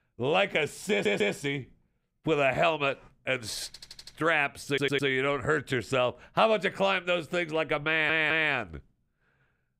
like a sissy with a helmet and straps so you don't hurt yourself how about you climb those things like a man